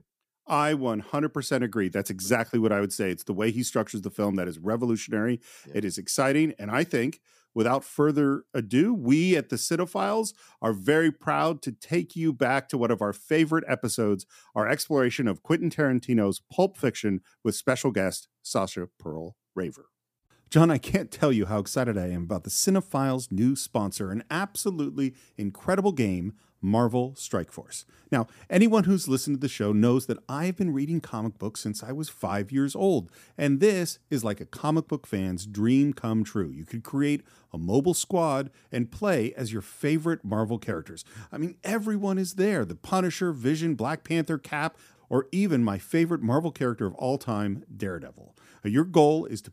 i 100% agree that's exactly what i would say it's the way he structures the film that is revolutionary yeah. it is exciting and i think without further ado we at the cinephiles are very proud to take you back to one of our favorite episodes our exploration of quentin tarantino's pulp fiction with special guest sasha pearl raver John, I can't tell you how excited I am about the Cinephile's new sponsor, an absolutely incredible game, Marvel Strike Force. Now, anyone who's listened to the show knows that I've been reading comic books since I was five years old. And this is like a comic book fan's dream come true. You could create a mobile squad and play as your favorite Marvel characters. I mean, everyone is there: the Punisher, Vision, Black Panther, Cap. Or even my favorite Marvel character of all time, Daredevil. Your goal is to